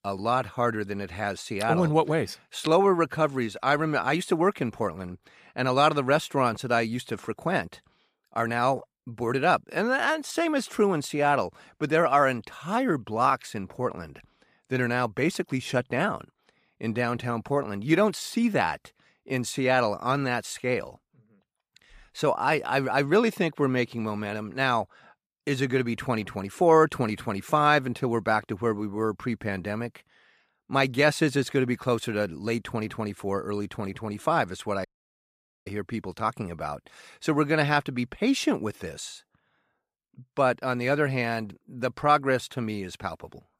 a lot harder than it has Seattle. Oh, in what ways? Slower recoveries. I remember, I used to work in Portland, and a lot of the restaurants that I used to frequent are now boarded up. And the same is true in Seattle, but there are entire blocks in Portland that are now basically shut down in downtown Portland. You don't see that in Seattle on that scale. Mm-hmm. So I, I I really think we're making momentum. Now, is it going to be 2024, 2025 until we're back to where we were pre pandemic? My guess is it's going to be closer to late 2024, early 2025, is what I hear people talking about. So we're going to have to be patient with this. But on the other hand, the progress to me is palpable.